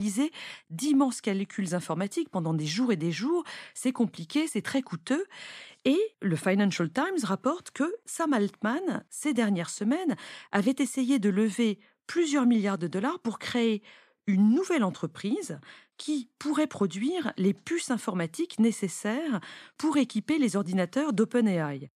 d'immenses calculs informatiques pendant des jours et des jours. C'est compliqué, c'est très coûteux. Et le Financial Times rapporte que Sam Altman, ces dernières semaines, avait essayé de lever plusieurs milliards de dollars pour créer une nouvelle entreprise qui pourrait produire les puces informatiques nécessaires pour équiper les ordinateurs d'OpenAI.